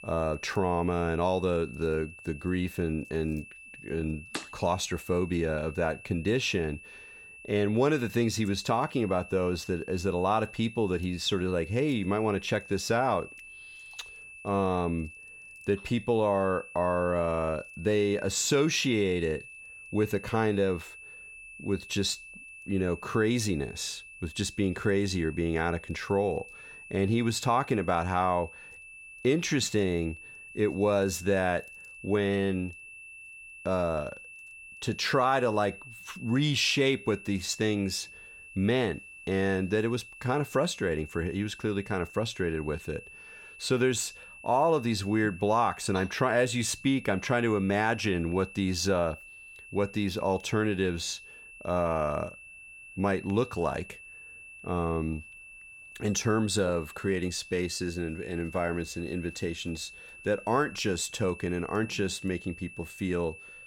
uh, trauma and all the the, the grief and, and, and claustrophobia of that condition. And one of the things he was talking about, though, is that is that a lot of people that he's sort of like, hey, you might want to check this out. Um, that people are are uh, they associate it with a kind of with just you know craziness, with just being crazy or being out of control. And he was talking about how interesting it was that when. Uh, to try to like reshape what these things meant. and that it was kind of frustrating for him. He was clearly kind of frustrated with it. So there's all of these weird blocks and I'm try as you speak, I'm trying to imagine what these uh, what these alternatives uh, might look like um, in terms of creating spaces and, and environments and invitations that aren't just token and aren't just making people feel,